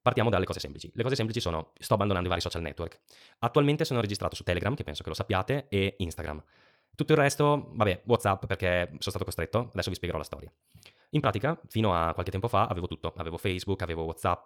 Partiamo dalle cose semplici. Le cose semplici sono: sto abbandonando i vari social network. Attualmente sono registrato su Telegram, che penso che lo sappiate, e Instagram. Tutto il resto, vabbè, Whatsapp perché sono stato costretto. Adesso vi spiegherò la storia. In pratica, fino a qualche tempo fa avevo tutto. Avevo Facebook, avevo